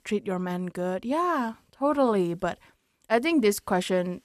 treat your man good. Yeah, totally. But I think this question